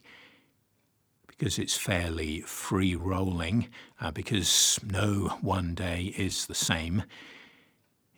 because it's fairly free rolling uh, because no one day is the same